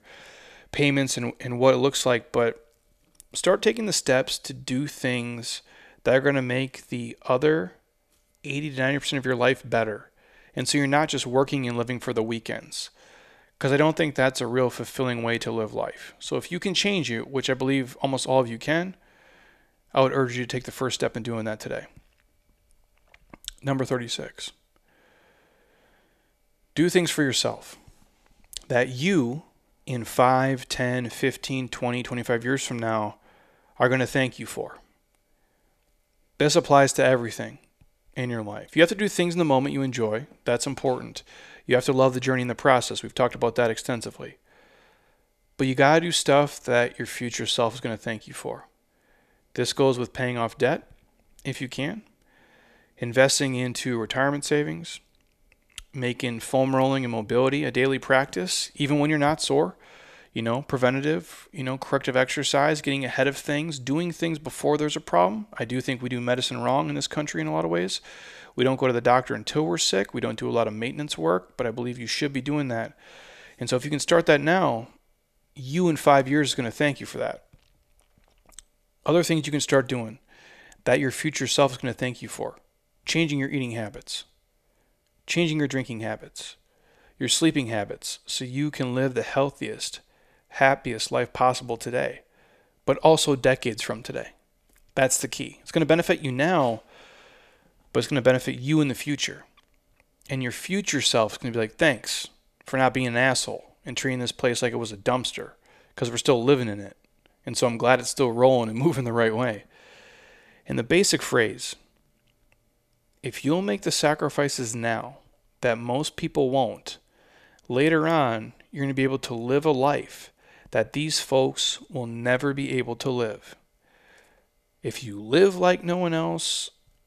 payments and, and what it looks like, but start taking the steps to do things that are going to make the other 80 to 90% of your life better. And so you're not just working and living for the weekends, because I don't think that's a real fulfilling way to live life. So if you can change it, which I believe almost all of you can. I would urge you to take the first step in doing that today. Number 36. Do things for yourself that you, in 5, 10, 15, 20, 25 years from now, are going to thank you for. This applies to everything in your life. You have to do things in the moment you enjoy. That's important. You have to love the journey and the process. We've talked about that extensively. But you got to do stuff that your future self is going to thank you for this goes with paying off debt if you can investing into retirement savings making foam rolling and mobility a daily practice even when you're not sore you know preventative you know corrective exercise getting ahead of things doing things before there's a problem i do think we do medicine wrong in this country in a lot of ways we don't go to the doctor until we're sick we don't do a lot of maintenance work but i believe you should be doing that and so if you can start that now you in 5 years is going to thank you for that other things you can start doing that your future self is going to thank you for changing your eating habits, changing your drinking habits, your sleeping habits, so you can live the healthiest, happiest life possible today, but also decades from today. That's the key. It's going to benefit you now, but it's going to benefit you in the future. And your future self is going to be like, thanks for not being an asshole and treating this place like it was a dumpster because we're still living in it. And so I'm glad it's still rolling and moving the right way. And the basic phrase if you'll make the sacrifices now that most people won't, later on you're going to be able to live a life that these folks will never be able to live. If you live like no one else,